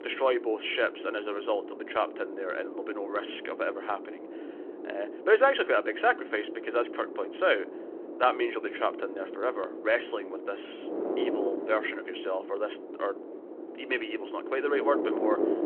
destroy both ships. And as a result, they'll be trapped in there and there'll be no risk of it ever happening. Uh, but it's actually quite a big sacrifice because, as Kirk points out, that means you'll be trapped in there forever, wrestling with this evil version of yourself, or this, or maybe evil's not quite the right word, but more